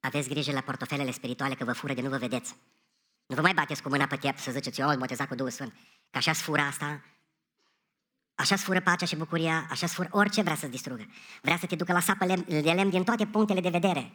aveți grijă la portofelele spirituale că vă fură de nu vă vedeți. Nu vă mai bateți cu mâna pe tiep să ziceți, eu am botezat cu Duhul Sfânt. Că așa fură asta, așa fură pacea și bucuria, așa sfura fură orice vrea să-ți distrugă. Vrea să te ducă la sapă de lemn din toate punctele de vedere,